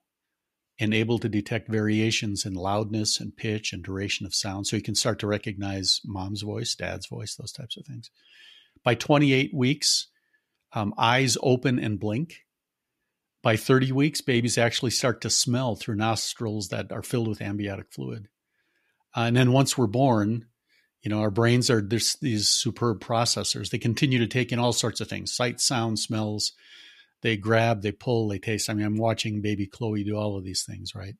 and able to detect variations in loudness and pitch and duration of sound. So you can start to recognize mom's voice, dad's voice, those types of things. By 28 weeks, um, eyes open and blink. By 30 weeks, babies actually start to smell through nostrils that are filled with amniotic fluid. Uh, and then once we're born, you know, our brains are this, these superb processors. They continue to take in all sorts of things: sight, sound, smells. They grab, they pull, they taste. I mean, I'm watching baby Chloe do all of these things, right?